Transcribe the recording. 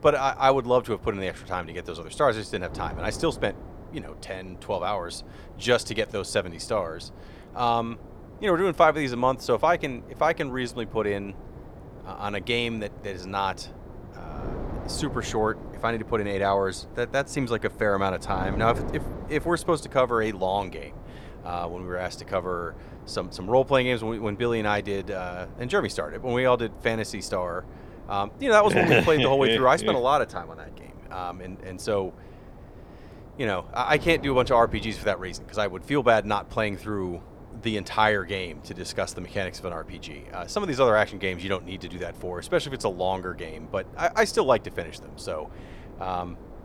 But I, I would love to have put in the extra time to get those other stars. I just didn't have time, and I still spent you know 10 12 hours just to get those 70 stars um, you know we're doing five of these a month so if i can if i can reasonably put in uh, on a game that, that is not uh, super short if i need to put in eight hours that that seems like a fair amount of time now if if, if we're supposed to cover a long game uh, when we were asked to cover some some role-playing games when, we, when billy and i did uh, and jeremy started when we all did fantasy star um, you know that was when we played the whole way through i spent a lot of time on that game um, and and so you know i can't do a bunch of rpgs for that reason because i would feel bad not playing through the entire game to discuss the mechanics of an rpg uh, some of these other action games you don't need to do that for especially if it's a longer game but i, I still like to finish them so um